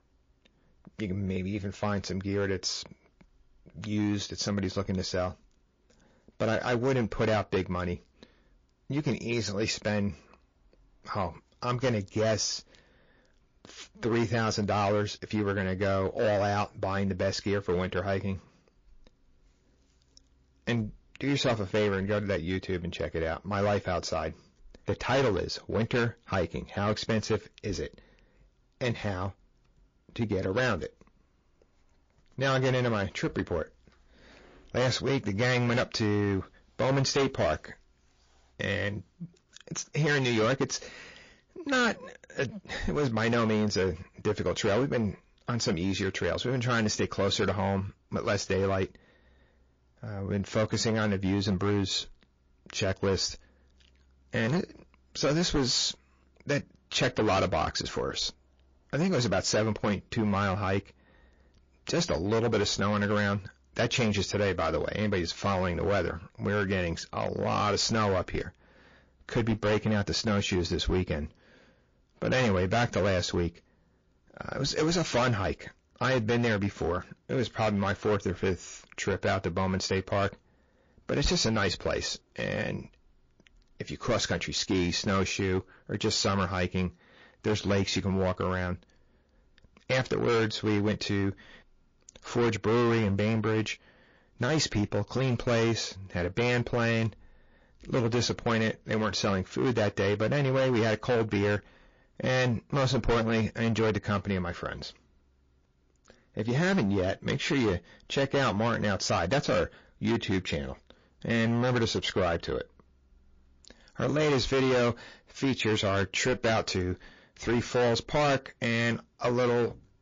you can maybe even find some gear that's used that somebody's looking to sell but I, I wouldn't put out big money. You can easily spend, oh, I'm going to guess $3,000 if you were going to go all out buying the best gear for winter hiking. And do yourself a favor and go to that YouTube and check it out My Life Outside. The title is Winter Hiking How Expensive Is It? And How to Get Around It. Now I'll get into my trip report last week the gang went up to bowman state park and it's here in new york it's not a, it was by no means a difficult trail we've been on some easier trails we've been trying to stay closer to home with less daylight uh, we've been focusing on the views and brews checklist and it, so this was that checked a lot of boxes for us i think it was about 7.2 mile hike just a little bit of snow on the ground that changes today by the way. Anybody's following the weather. We're getting a lot of snow up here. Could be breaking out the snowshoes this weekend. But anyway, back to last week. Uh, it was it was a fun hike. I had been there before. It was probably my fourth or fifth trip out to Bowman State Park. But it's just a nice place and if you cross country ski, snowshoe or just summer hiking, there's lakes you can walk around. Afterwards, we went to Forge Brewery in Bainbridge. Nice people, clean place, had a band playing. A little disappointed they weren't selling food that day, but anyway, we had a cold beer, and most importantly, I enjoyed the company of my friends. If you haven't yet, make sure you check out Martin Outside. That's our YouTube channel, and remember to subscribe to it. Our latest video features our trip out to Three Falls Park and a little